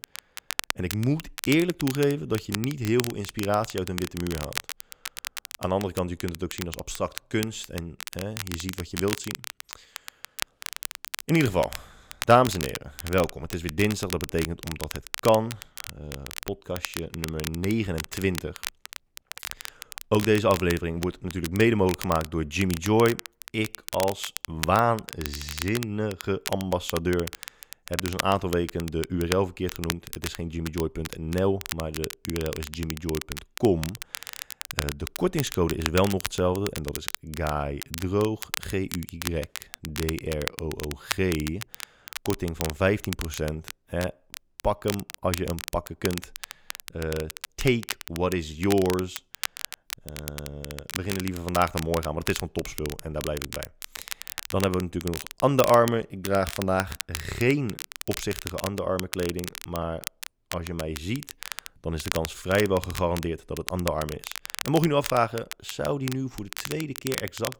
En ik moet eerlijk toegeven dat je niet heel veel inspiratie uit een witte muur houdt. Aan de andere kant, je kunt het ook zien als abstracte kunst en hè, je ziet wat je wilt zien. In ieder geval, dames en heren, welkom. Het is weer dinsdag, dat betekent: Omdat het kan, uh, podcastje nummer 29. Ook deze aflevering wordt natuurlijk mede mogelijk gemaakt door Jimmy Joy, ik als waanzinnige ambassadeur. Ik heb dus een aantal weken de URL verkeerd genoemd. Het is geen jimmyjoy.nl, maar de URL is jimmyjoy.com. Uh, de kortingscode is wel nog hetzelfde. En dat is guydroog, g y o Korting van 15%. Hè? Pak hem als je hem pakken kunt. Uh, take what is yours. Uh, begin beginnen liever vandaag dan morgen aan, want het is gewoon topspul. En daar blijf ik bij. Dan hebben we natuurlijk nog andere armen. Ik draag vandaag geen opzichtige armen kleding. Maar als je mij ziet, dan is de kans vrijwel gegarandeerd dat het anderarmen is. En mocht je nu afvragen: zou die nu voor de tweede keer exact